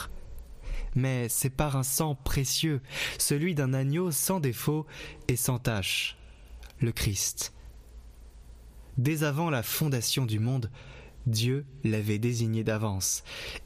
Mais c'est par un sang précieux, celui d'un agneau sans défaut et sans tache, le Christ. Dès avant la fondation du monde, Dieu l'avait désigné d'avance